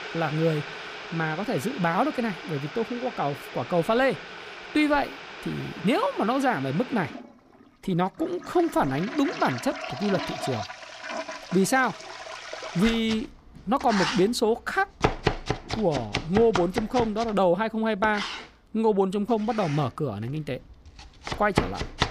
là người mà có thể dự báo được cái này. Bởi vì tôi không có cầu, quả, quả cầu pha lê. Tuy vậy, thì nếu mà nó giảm về mức này thì nó cũng không phản ánh đúng bản chất của quy luật thị trường. Vì sao? Vì nó còn một biến số khác của ngô 4.0 đó là đầu 2023 ngô 4.0 bắt đầu mở cửa nền kinh tế quay trở lại.